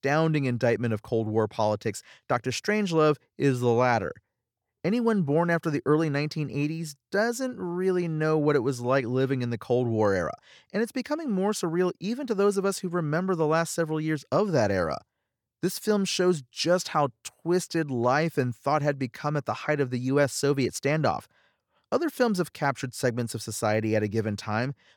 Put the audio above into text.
indictment of Cold War politics, Dr. Strangelove, is the latter. Anyone born after the early 1980s doesn't really know what it was like living in the Cold War era, and it's becoming more surreal even to those of us who remember the last several years of that era. This film shows just how twisted life and thought had become at the height of the US Soviet standoff. Other films have captured segments of society at a given time,